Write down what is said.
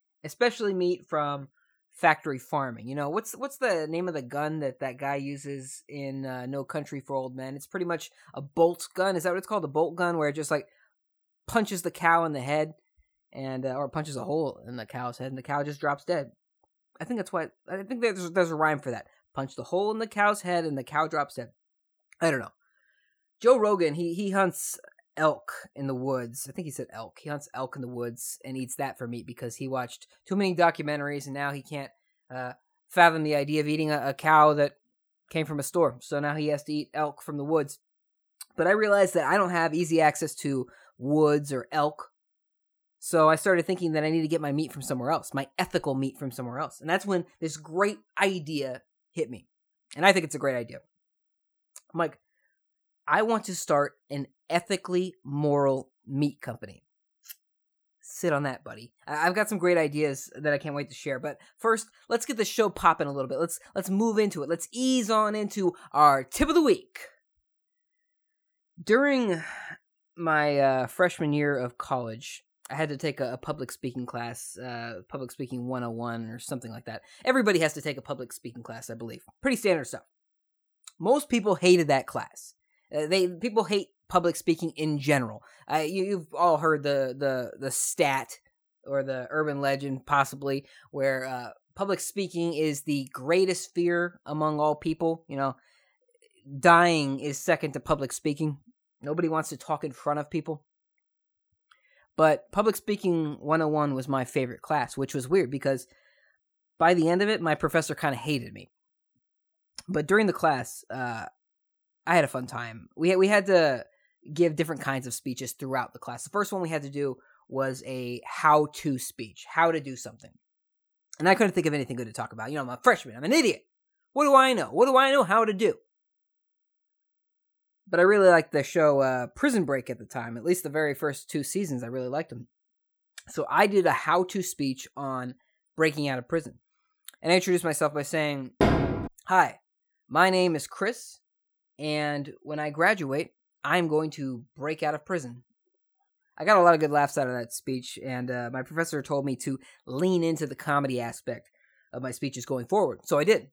especially meat from factory farming. You know what's what's the name of the gun that that guy uses in uh, No Country for Old Men? It's pretty much a bolt gun. Is that what it's called, a bolt gun, where it just like punches the cow in the head, and uh, or punches a hole in the cow's head, and the cow just drops dead. I think that's why. I, I think there's there's a rhyme for that. Punch the hole in the cow's head, and the cow drops dead. I don't know. Joe Rogan, he he hunts. Elk in the woods. I think he said elk. He hunts elk in the woods and eats that for meat because he watched too many documentaries and now he can't uh fathom the idea of eating a, a cow that came from a store. So now he has to eat elk from the woods. But I realized that I don't have easy access to woods or elk. So I started thinking that I need to get my meat from somewhere else, my ethical meat from somewhere else. And that's when this great idea hit me. And I think it's a great idea. I'm like i want to start an ethically moral meat company sit on that buddy i've got some great ideas that i can't wait to share but first let's get the show popping a little bit let's let's move into it let's ease on into our tip of the week during my uh, freshman year of college i had to take a public speaking class uh, public speaking 101 or something like that everybody has to take a public speaking class i believe pretty standard stuff most people hated that class uh, they people hate public speaking in general uh you, you've all heard the the the stat or the urban legend possibly where uh public speaking is the greatest fear among all people you know dying is second to public speaking nobody wants to talk in front of people but public speaking 101 was my favorite class which was weird because by the end of it my professor kind of hated me but during the class uh I had a fun time. We had, we had to give different kinds of speeches throughout the class. The first one we had to do was a how to speech, how to do something, and I couldn't think of anything good to talk about. You know, I'm a freshman. I'm an idiot. What do I know? What do I know how to do? But I really liked the show uh, Prison Break at the time. At least the very first two seasons, I really liked them. So I did a how to speech on breaking out of prison, and I introduced myself by saying, "Hi, my name is Chris." and when i graduate i'm going to break out of prison i got a lot of good laughs out of that speech and uh, my professor told me to lean into the comedy aspect of my speeches going forward so i did